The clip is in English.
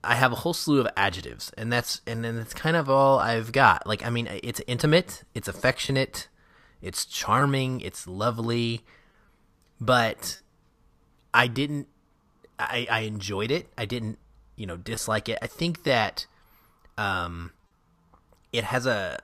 I have a whole slew of adjectives, and that's and then it's kind of all I've got. Like I mean, it's intimate, it's affectionate, it's charming, it's lovely, but. I didn't I, I enjoyed it. I didn't, you know, dislike it. I think that um it has a